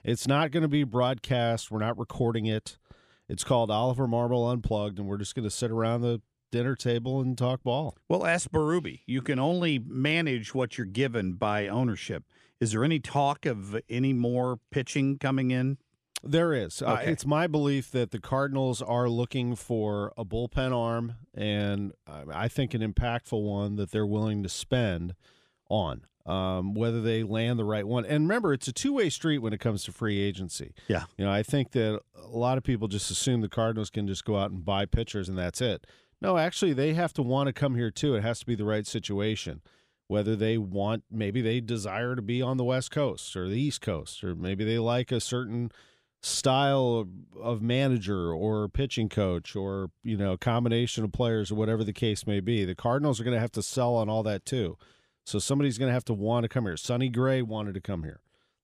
It's not going to be broadcast. We're not recording it. It's called Oliver Marble Unplugged, and we're just going to sit around the dinner table and talk ball. Well, ask Barubi. You can only manage what you're given by ownership. Is there any talk of any more pitching coming in? There is. Okay. Uh, it's my belief that the Cardinals are looking for a bullpen arm and I think an impactful one that they're willing to spend on. Um, whether they land the right one. And remember, it's a two way street when it comes to free agency. Yeah. You know, I think that a lot of people just assume the Cardinals can just go out and buy pitchers and that's it. No, actually, they have to want to come here too. It has to be the right situation. Whether they want, maybe they desire to be on the West Coast or the East Coast or maybe they like a certain. Style of manager or pitching coach, or you know, combination of players, or whatever the case may be. The Cardinals are going to have to sell on all that, too. So, somebody's going to have to want to come here. Sonny Gray wanted to come here,